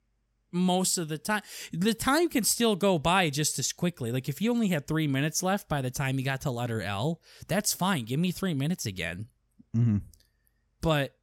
most of the time. The time can still go by just as quickly. Like if you only had three minutes left by the time you got to letter L, that's fine. Give me three minutes again. Mm-hmm. But